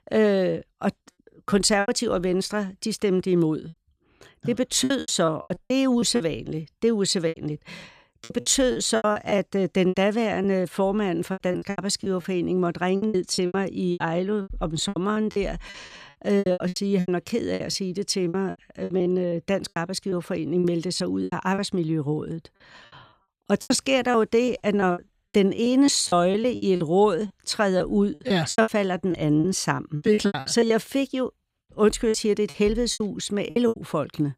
og konservative og venstre, de stemte imod. Det betød så, og det er usædvanligt, det er usædvanligt, det betød så, at den daværende formand for Dansk Arbejdsgiverforening måtte ringe ned til mig i Ejlo om sommeren der, og sige, at han var ked af at sige det til mig, men Dansk Arbejdsgiverforening meldte sig ud af Arbejdsmiljørådet. Og så sker der jo det, at når den ene søjle i et råd træder ud, ja. så falder den anden sammen. Det er klart. Så jeg fik jo, undskyld at sige, at det et helvedes hus med LO-folkene.